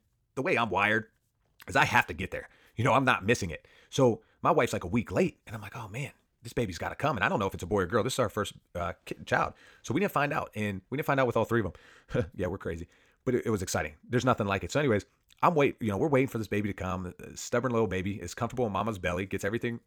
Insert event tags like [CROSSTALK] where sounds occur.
the way I'm wired, Cause I have to get there, you know. I'm not missing it. So my wife's like a week late, and I'm like, "Oh man, this baby's got to come." And I don't know if it's a boy or girl. This is our first uh, kid child, so we didn't find out, and we didn't find out with all three of them. [LAUGHS] yeah, we're crazy, but it, it was exciting. There's nothing like it. So, anyways, I'm wait. You know, we're waiting for this baby to come. A stubborn little baby is comfortable in mama's belly, gets everything